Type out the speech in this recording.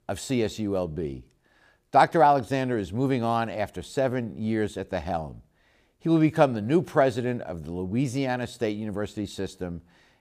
of CSULB. Dr. Alexander is moving on after seven years at the helm. He will become the new president of the Louisiana State University system